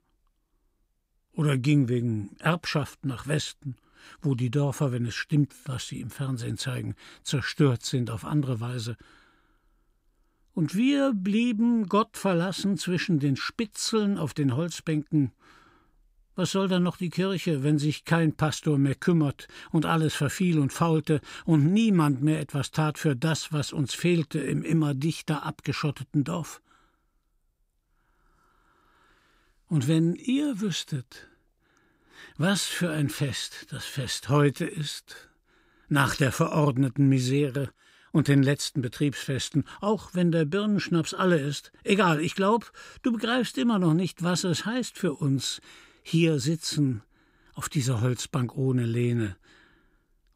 oder ging wegen Erbschaft nach Westen, wo die Dörfer, wenn es stimmt, was sie im Fernsehen zeigen, zerstört sind auf andere Weise. Und wir blieben Gott verlassen zwischen den Spitzeln auf den Holzbänken. Was soll dann noch die Kirche, wenn sich kein Pastor mehr kümmert und alles verfiel und faulte und niemand mehr etwas tat für das, was uns fehlte im immer dichter abgeschotteten Dorf? und wenn ihr wüsstet was für ein fest das fest heute ist nach der verordneten misere und den letzten betriebsfesten auch wenn der birnenschnaps alle ist egal ich glaub du begreifst immer noch nicht was es heißt für uns hier sitzen auf dieser holzbank ohne lehne